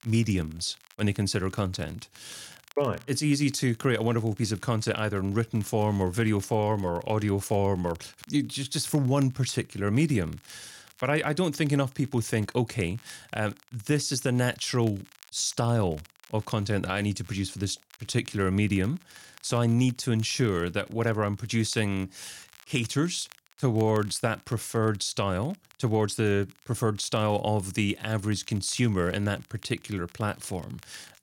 mediums when they consider content right it's easy to create a wonderful piece of content either in written form or video form or audio form or just just for one particular medium. but I, I don't think enough people think okay um, this is the natural style of content that I need to produce for this particular medium. so I need to ensure that whatever I'm producing caters towards that preferred style, towards the preferred style of the average consumer in that particular platform